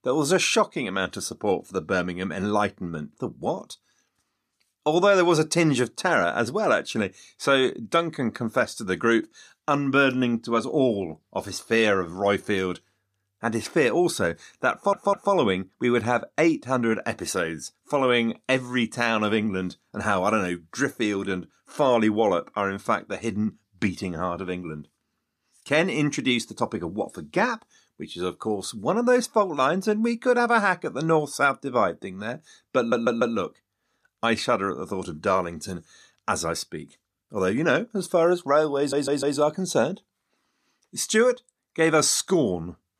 there was a shocking amount of support for the Birmingham enlightenment the what although there was a tinge of terror as well, actually, so Duncan confessed to the group unburdening to us all of his fear of Royfield. And his fear also that following, we would have 800 episodes following every town of England and how, I don't know, Driffield and Farley Wallop are in fact the hidden beating heart of England. Ken introduced the topic of for Gap, which is of course one of those fault lines, and we could have a hack at the North South Divide thing there. But look, I shudder at the thought of Darlington as I speak. Although, you know, as far as railways are concerned, Stuart gave us scorn.